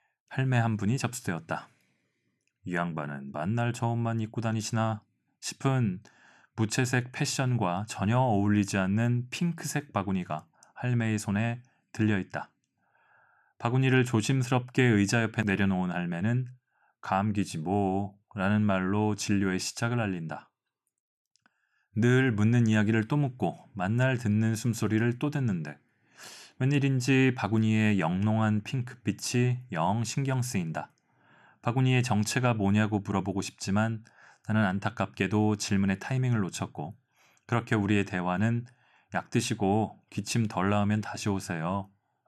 할매 한 분이 접수되었다. 이 양반은 만날 저 옷만 입고 다니시나 싶은 무채색 패션과 전혀 어울리지 않는 핑크색 바구니가 할매의 손에 들려있다. 바구니를 조심스럽게 의자 옆에 내려놓은 할매는 감기지 뭐? 라는 말로 진료의 시작을 알린다. 늘 묻는 이야기를 또 묻고 만날 듣는 숨소리를 또 듣는데, 웬일인지 바구니의 영롱한 핑크빛이 영 신경 쓰인다. 바구니의 정체가 뭐냐고 물어보고 싶지만 나는 안타깝게도 질문의 타이밍을 놓쳤고 그렇게 우리의 대화는 약 드시고 기침 덜 나오면 다시